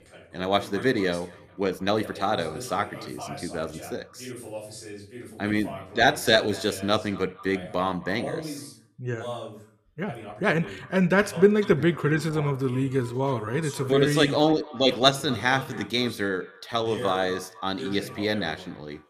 and I watched the video was Nelly Furtado and Socrates in two thousand six. I mean that set was just nothing but big bomb bangers. Yeah. Yeah. Yeah. And and that's been like the big criticism of the league as well, right? It's a But very... it's like only like less than half of the games are televised on ESPN nationally.